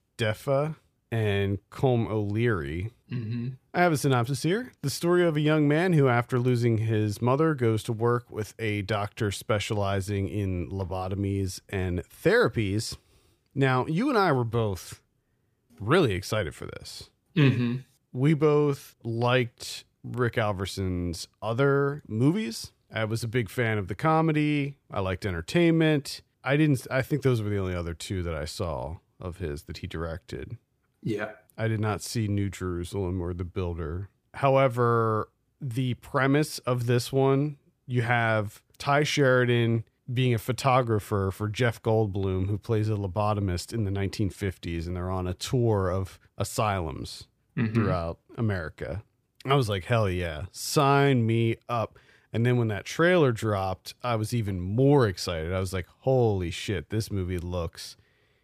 Defa. And Comb O'Leary. Mm-hmm. I have a synopsis here. The story of a young man who, after losing his mother, goes to work with a doctor specializing in lobotomies and therapies. Now, you and I were both really excited for this. Mm-hmm. We both liked Rick Alverson's other movies. I was a big fan of the comedy, I liked entertainment. I didn't, I think those were the only other two that I saw of his that he directed. Yeah. I did not see New Jerusalem or the Builder. However, the premise of this one you have Ty Sheridan being a photographer for Jeff Goldblum, who plays a lobotomist in the 1950s, and they're on a tour of asylums mm-hmm. throughout America. I was like, hell yeah, sign me up. And then when that trailer dropped, I was even more excited. I was like, holy shit, this movie looks